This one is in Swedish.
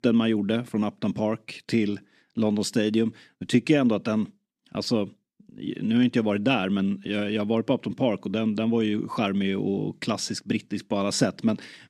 man gjorde från Upton Park till London Stadium. Nu tycker jag ändå att den, alltså, nu har inte jag varit där men jag, jag har varit på Upton Park och den, den var ju charmig och klassisk brittisk på alla sätt. Men,